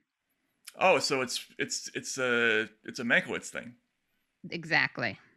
Oh, so it's it's it's a it's a Mankowitz thing, exactly.